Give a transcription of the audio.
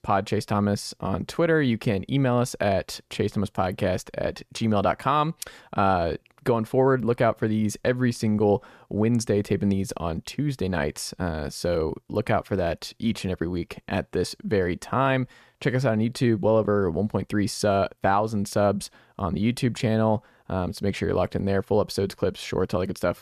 Pod Chase Thomas, on Twitter. You can email us at Chase Thomas Podcast at gmail.com. Uh Going forward, look out for these every single Wednesday, taping these on Tuesday nights. Uh, so look out for that each and every week at this very time. Check us out on YouTube, well over 1.3 thousand subs on the YouTube channel. Um, so make sure you're locked in there. Full episodes, clips, shorts, all that good stuff.